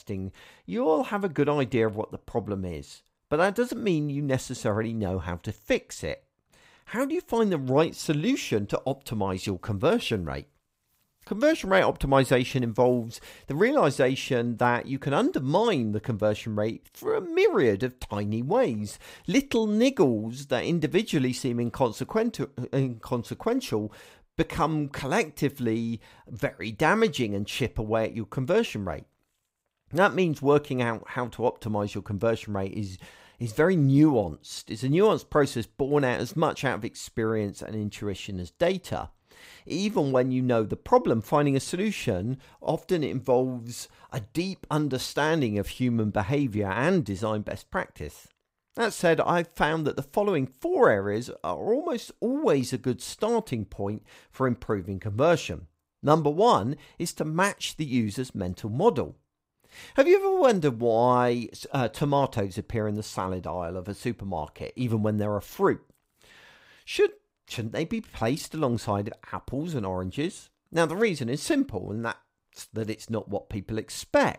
you all have a good idea of what the problem is. But that doesn't mean you necessarily know how to fix it how do you find the right solution to optimize your conversion rate conversion rate optimization involves the realization that you can undermine the conversion rate through a myriad of tiny ways little niggles that individually seem inconsequen- inconsequential become collectively very damaging and chip away at your conversion rate that means working out how to optimize your conversion rate is is very nuanced. It's a nuanced process born out as much out of experience and intuition as data. Even when you know the problem, finding a solution often involves a deep understanding of human behavior and design best practice. That said, I've found that the following four areas are almost always a good starting point for improving conversion. Number one is to match the user's mental model. Have you ever wondered why uh, tomatoes appear in the salad aisle of a supermarket, even when they're a fruit? Should, shouldn't they be placed alongside apples and oranges? Now, the reason is simple, and that's that it's not what people